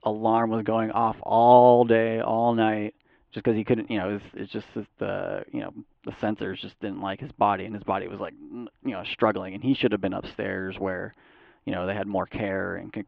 alarm was going off all day, all night, just because he couldn't. You know, it's just the you know the sensors just didn't like his body, and his body was like you know struggling, and he should have been upstairs where. You know, they had more care and,